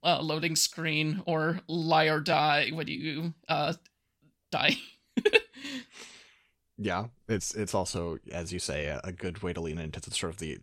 uh, loading screen or lie or die when you uh die Yeah, it's it's also as you say a, a good way to lean into the sort of the